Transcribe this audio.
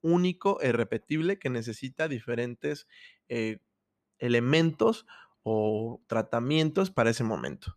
único e irrepetible que necesita diferentes eh, elementos o tratamientos para ese momento.